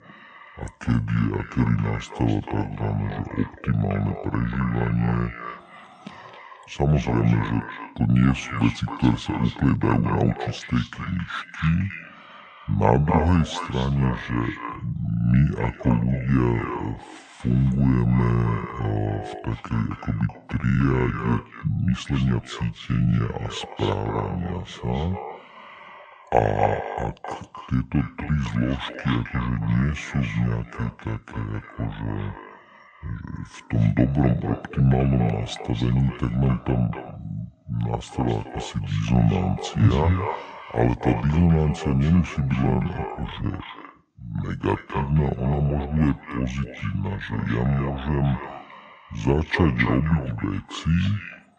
a kedy a kedy nastáva tzv. Že optimálne prežívanie. Samozrejme, že to nie sú veci, ktoré sa úplne dajú naučiť z tej knižky. Na druhej strane, že my ako ľudia fungujeme v takej akoby triade myslenia, cítenia a správania sa. A ak tieto tri zložky akože nie sú v nejakej takej, akože, v tom dobrom, optimálnom nastavení, tak nám tam nastáva akási dizonancia. Mm-hmm. Ale tá dizonancia nemusí byť len akože negatívna, ona môže byť aj pozitívna. Že ja môžem začať robiť veci,